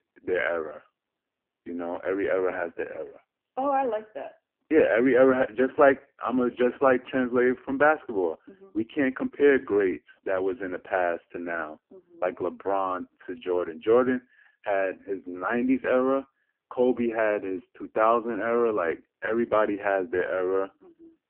their error you know every error has their error Oh, I like that. Yeah, every era, just like, I'm going to just like translate from basketball. Mm-hmm. We can't compare greats that was in the past to now, mm-hmm. like LeBron to Jordan. Jordan had his 90s era. Kobe had his 2000 era. Like, everybody has their era, mm-hmm.